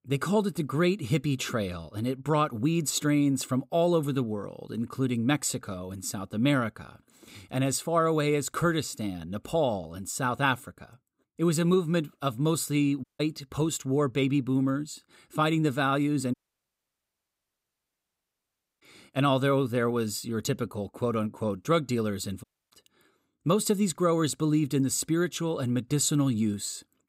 They called it the Great Hippie Trail, and it brought weed strains from all over the world, including Mexico and South America, and as far away as Kurdistan, Nepal, and South Africa. It was a movement of mostly white, post war baby boomers fighting the values and And although there was your typical quote unquote drug dealers involved, most of these growers believed in the spiritual and medicinal use